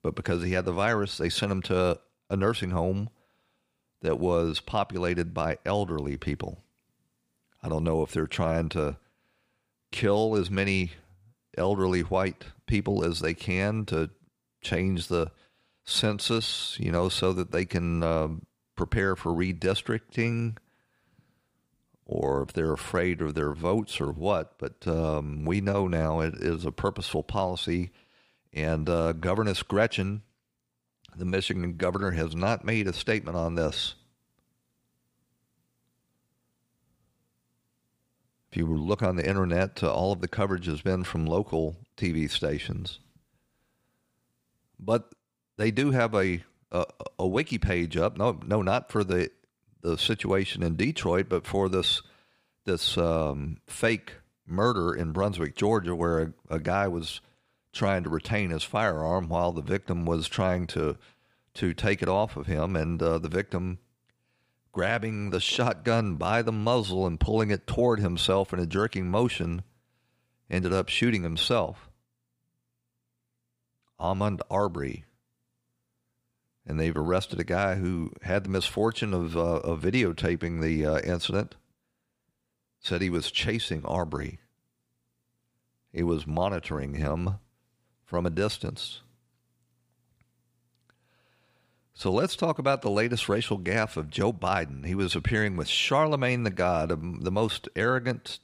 but because he had the virus, they sent him to a nursing home that was populated by elderly people. I don't know if they're trying to kill as many elderly white people as they can to. Change the census, you know, so that they can uh, prepare for redistricting or if they're afraid of their votes or what. But um, we know now it is a purposeful policy. And uh, Governess Gretchen, the Michigan governor, has not made a statement on this. If you look on the internet, all of the coverage has been from local TV stations. But they do have a, a a wiki page up. No, no, not for the the situation in Detroit, but for this this um, fake murder in Brunswick, Georgia, where a, a guy was trying to retain his firearm while the victim was trying to to take it off of him, and uh, the victim grabbing the shotgun by the muzzle and pulling it toward himself in a jerking motion ended up shooting himself. Amund Arbery. And they've arrested a guy who had the misfortune of, uh, of videotaping the uh, incident. Said he was chasing Arbery. He was monitoring him from a distance. So let's talk about the latest racial gaffe of Joe Biden. He was appearing with Charlemagne the God, of the most arrogant